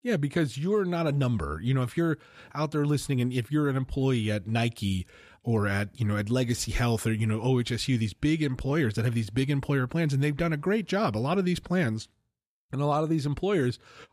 Yeah, because you're not a number. You know, if you're out there listening and if you're an employee at Nike or at, you know, at Legacy Health or, you know, OHSU, these big employers that have these big employer plans, and they've done a great job. A lot of these plans and a lot of these employers